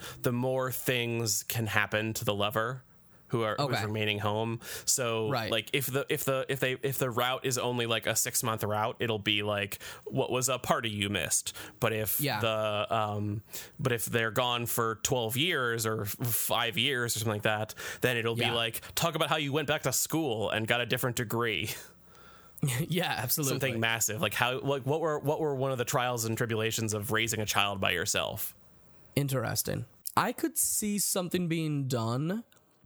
the more things can happen to the lover who are okay. who's remaining home. So right. like if the if the if they if the route is only like a six month route, it'll be like what was a party you missed. But if yeah. the um but if they're gone for 12 years or five years or something like that then it'll be yeah. like talk about how you went back to school and got a different degree yeah absolutely something massive like how like what were what were one of the trials and tribulations of raising a child by yourself interesting i could see something being done